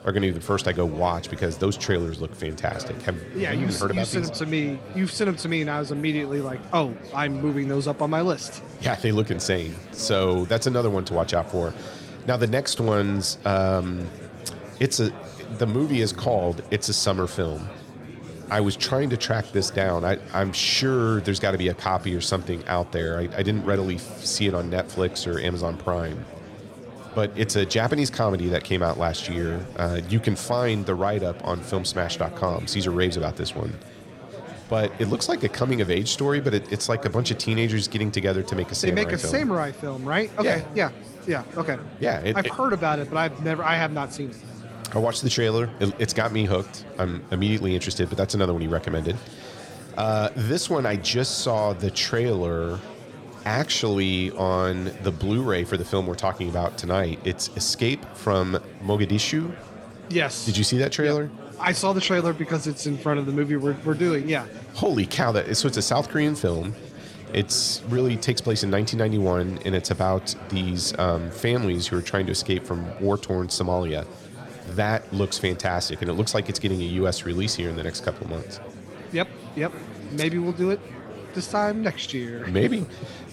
are going to be the first i go watch because those trailers look fantastic have, have yeah you've you s- heard you about sent these? Them to me. you've sent them to me and i was immediately like oh i'm moving those up on my list yeah, they look insane. So that's another one to watch out for. Now the next ones, um, it's a the movie is called It's a Summer Film. I was trying to track this down. I, I'm sure there's got to be a copy or something out there. I, I didn't readily f- see it on Netflix or Amazon Prime. But it's a Japanese comedy that came out last year. Uh, you can find the write up on filmsmash.com. Caesar raves about this one. But it looks like a coming of age story, but it, it's like a bunch of teenagers getting together to make a film. They make a film. samurai film, right? Okay, yeah, yeah, yeah. okay, yeah. It, I've it, heard about it, but I've never, I have not seen it. I watched the trailer; it, it's got me hooked. I'm immediately interested. But that's another one you recommended. Uh, this one, I just saw the trailer actually on the Blu-ray for the film we're talking about tonight. It's Escape from Mogadishu. Yes. Did you see that trailer? Yep. I saw the trailer because it's in front of the movie we're we're doing. Yeah, holy cow! That is, so it's a South Korean film. It's really takes place in 1991, and it's about these um, families who are trying to escape from war torn Somalia. That looks fantastic, and it looks like it's getting a U.S. release here in the next couple of months. Yep, yep. Maybe we'll do it this time next year. Maybe uh,